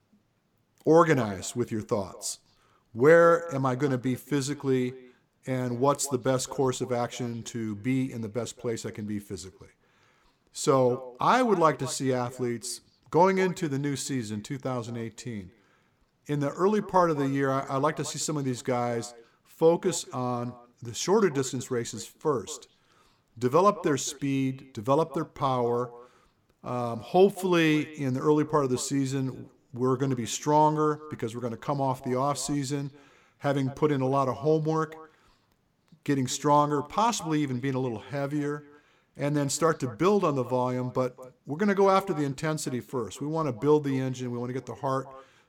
organized with your thoughts. Where am I going to be physically? and what's the best course of action to be in the best place i can be physically. so i would like to see athletes going into the new season 2018 in the early part of the year i like to see some of these guys focus on the shorter distance races first develop their speed develop their power um, hopefully in the early part of the season we're going to be stronger because we're going to come off the off season having put in a lot of homework getting stronger possibly even being a little heavier and then start to build on the volume but we're going to go after the intensity first we want to build the engine we want to get the heart